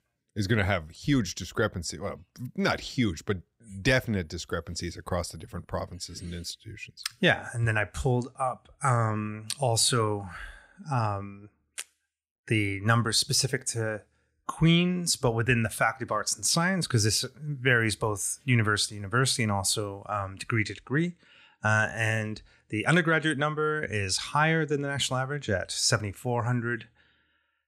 is going to have huge discrepancies well not huge but definite discrepancies across the different provinces and institutions yeah and then i pulled up um, also um, the numbers specific to queens but within the faculty of arts and science because this varies both university to university and also um, degree to degree uh, and the undergraduate number is higher than the national average at seven, $7 thousand four